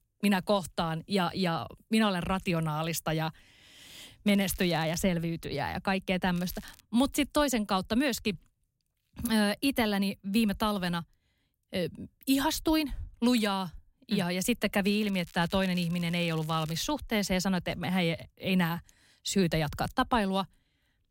minä kohtaan ja, ja minä olen rationaalista ja Menestyjää ja selviytyjää ja kaikkea tämmöistä, mutta sitten toisen kautta myöskin ö, itselläni viime talvena ö, ihastuin lujaa ja, mm. ja sitten kävi ilmi, että tämä toinen ihminen ei ollut valmis suhteeseen ja sanoi, että me ei enää syytä jatkaa tapailua